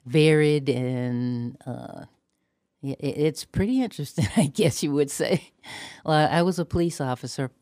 varied and. Uh... It's pretty interesting, I guess you would say. Well, I was a police officer